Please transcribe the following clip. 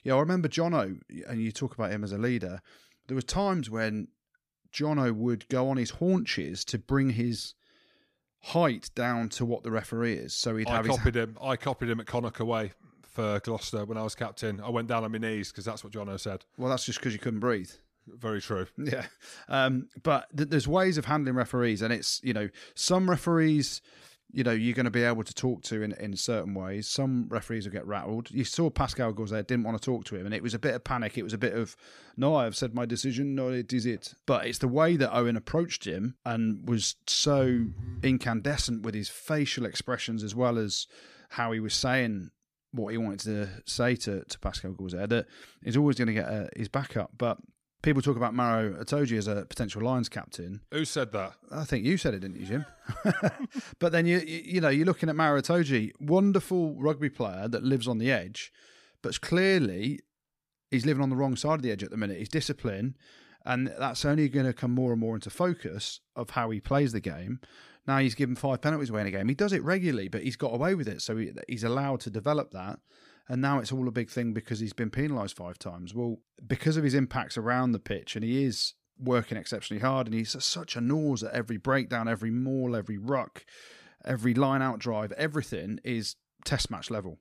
you know, I remember Jono and you talk about him as a leader. There were times when Jono would go on his haunches to bring his height down to what the referee is. So he'd I have I copied ha- him. I copied him at Connach away for Gloucester when I was captain. I went down on my knees because that's what Jono said. Well, that's just because you couldn't breathe. Very true, yeah. Um, but th- there's ways of handling referees, and it's you know some referees, you know, you're going to be able to talk to in in certain ways. Some referees will get rattled. You saw Pascal Gauzere didn't want to talk to him, and it was a bit of panic. It was a bit of no, I have said my decision. No, it is it. But it's the way that Owen approached him and was so incandescent with his facial expressions as well as how he was saying what he wanted to say to to Pascal Gauzere that he's always going to get a, his back up, but people talk about maro atoji as a potential lions captain who said that i think you said it didn't you jim but then you you know you're looking at maro atoji wonderful rugby player that lives on the edge but clearly he's living on the wrong side of the edge at the minute his discipline and that's only going to come more and more into focus of how he plays the game now he's given five penalties away in a game he does it regularly but he's got away with it so he, he's allowed to develop that and now it's all a big thing because he's been penalised five times well because of his impacts around the pitch and he is working exceptionally hard and he's such a nose at every breakdown every maul every ruck every line out drive everything is test match level